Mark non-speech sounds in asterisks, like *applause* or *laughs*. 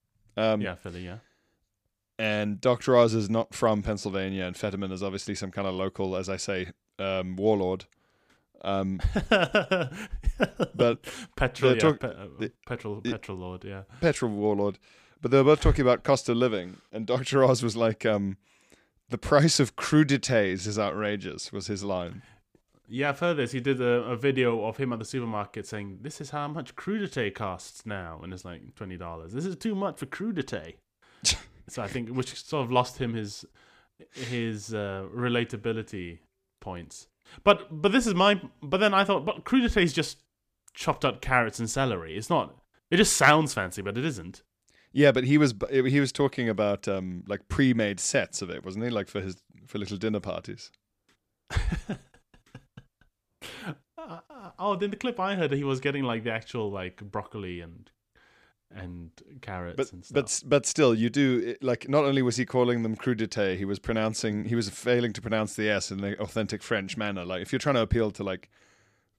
um, yeah Philly yeah and Doctor Oz is not from Pennsylvania and Federman is obviously some kind of local as I say um, warlord. Um, but *laughs* petrol, talk- yeah, pe- the- petrol, it- petrol lord, yeah, petrol warlord. But they were both talking about cost of living, and Doctor Oz was like, "Um, the price of crudités is outrageous." Was his line? Yeah, I've heard this. He did a, a video of him at the supermarket saying, "This is how much crudite costs now," and it's like twenty dollars. This is too much for crudite *laughs* So I think, which sort of lost him his his uh, relatability points but but this is my but then i thought but crudites just chopped up carrots and celery it's not it just sounds fancy but it isn't yeah but he was he was talking about um like pre-made sets of it wasn't he like for his for little dinner parties *laughs* uh, uh, oh then the clip i heard he was getting like the actual like broccoli and and carrots, but, and stuff. but but still, you do like. Not only was he calling them crudité, he was pronouncing, he was failing to pronounce the S in the authentic French manner. Like if you're trying to appeal to like